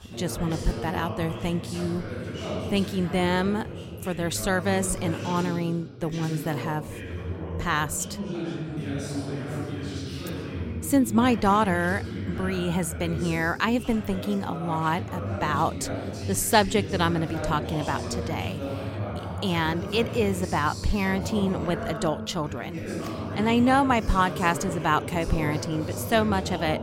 just want to put that out there thank you, thanking them for their service and honoring the ones that have passed. Since my daughter Brie has been here, I have been thinking a lot about the subject that I'm going to be talking about today, and it is about parenting with adult children. And I know my podcast is about co parenting, but so much of it